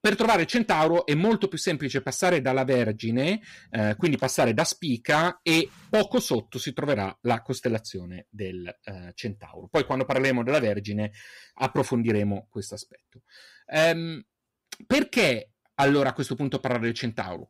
per trovare il Centauro è molto più semplice passare dalla Vergine, eh, quindi passare da Spica, e poco sotto si troverà la costellazione del eh, Centauro. Poi quando parleremo della Vergine approfondiremo questo aspetto. Perché allora a questo punto parlare del centauro?